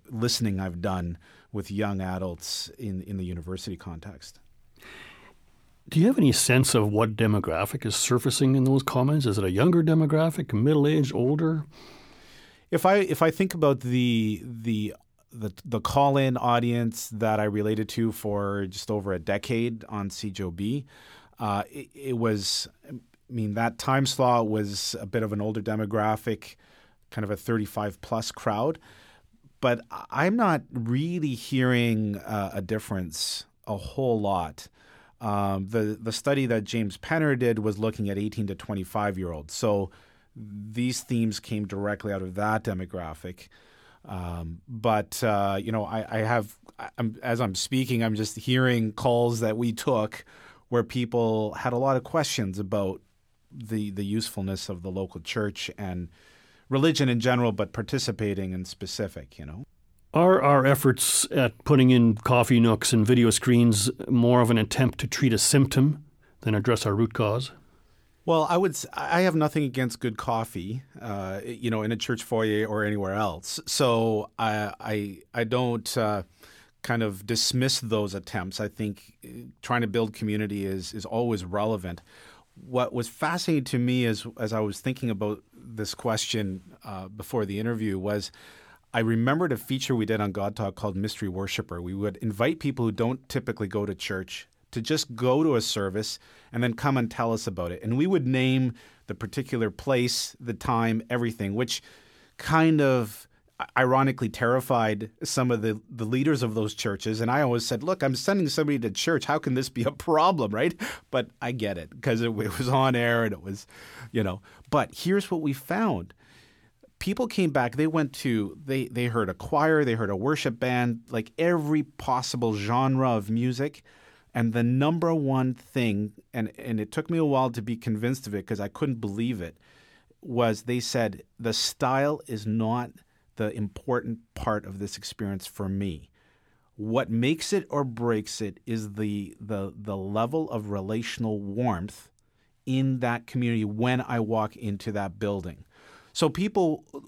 listening I've done with young adults in in the university context. Do you have any sense of what demographic is surfacing in those comments? Is it a younger demographic, middle aged, older? If I if I think about the the the, the call in audience that I related to for just over a decade on CJOB, uh, it, it was. I mean, that time slot was a bit of an older demographic, kind of a 35 plus crowd. But I'm not really hearing uh, a difference a whole lot. Um, the, the study that James Penner did was looking at 18 to 25 year olds. So these themes came directly out of that demographic. Um, but, uh, you know, I, I have, I'm, as I'm speaking, I'm just hearing calls that we took where people had a lot of questions about. The, the usefulness of the local church and religion in general, but participating in specific, you know, are our efforts at putting in coffee nooks and video screens more of an attempt to treat a symptom than address our root cause? Well, I would. I have nothing against good coffee, uh, you know, in a church foyer or anywhere else. So I I, I don't uh, kind of dismiss those attempts. I think trying to build community is is always relevant. What was fascinating to me, as as I was thinking about this question uh, before the interview, was I remembered a feature we did on God Talk called Mystery Worshipper. We would invite people who don't typically go to church to just go to a service and then come and tell us about it, and we would name the particular place, the time, everything. Which kind of ironically terrified some of the, the leaders of those churches and i always said look i'm sending somebody to church how can this be a problem right but i get it because it, it was on air and it was you know but here's what we found people came back they went to they, they heard a choir they heard a worship band like every possible genre of music and the number one thing and and it took me a while to be convinced of it because i couldn't believe it was they said the style is not the important part of this experience for me. What makes it or breaks it is the, the, the level of relational warmth in that community when I walk into that building. So, people